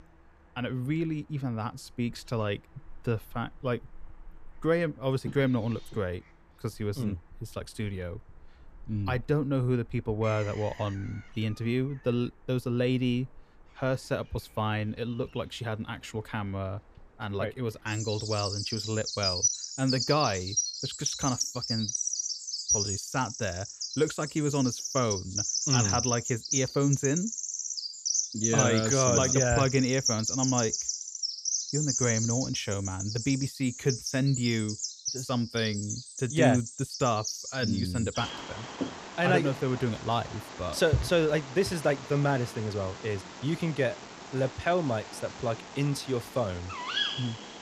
and it really even that speaks to like the fact like Graham obviously Graham Norton looked great because he was mm. in his like studio mm. i don't know who the people were that were on the interview the there was a lady her setup was fine it looked like she had an actual camera and like right. it was angled well and she was lit well and the guy was just kind of fucking apologies sat there looks like he was on his phone mm. and had like his earphones in yeah like, like yeah. the plug in earphones and i'm like you're in the graham norton show man the bbc could send you Just, something to do yeah. the stuff and mm. you send it back to them and i like, don't know if they were doing it live but so, so like this is like the maddest thing as well is you can get lapel mics that plug into your phone hmm.